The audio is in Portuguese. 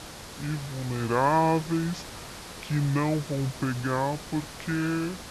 invulneráveis, que não vão pegar porque.